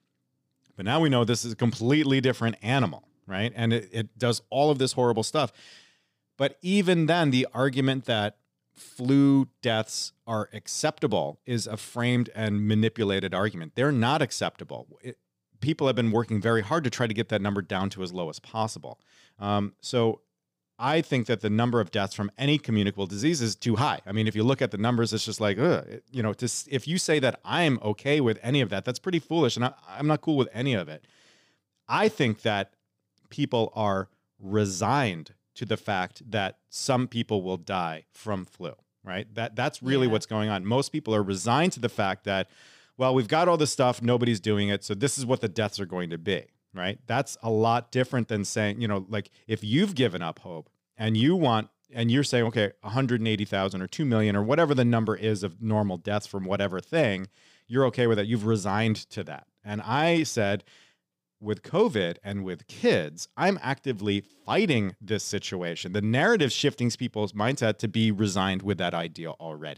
but now we know this is a completely different animal right and it, it does all of this horrible stuff but even then the argument that Flu deaths are acceptable is a framed and manipulated argument. They're not acceptable. It, people have been working very hard to try to get that number down to as low as possible. Um, so I think that the number of deaths from any communicable disease is too high. I mean, if you look at the numbers, it's just like, ugh, it, you know, to, if you say that I'm okay with any of that, that's pretty foolish and I, I'm not cool with any of it. I think that people are resigned. To the fact that some people will die from flu, right? That that's really yeah. what's going on. Most people are resigned to the fact that, well, we've got all this stuff. Nobody's doing it, so this is what the deaths are going to be, right? That's a lot different than saying, you know, like if you've given up hope and you want and you're saying, okay, one hundred and eighty thousand or two million or whatever the number is of normal deaths from whatever thing, you're okay with that You've resigned to that. And I said. With COVID and with kids, I'm actively fighting this situation. The narrative shifting people's mindset to be resigned with that idea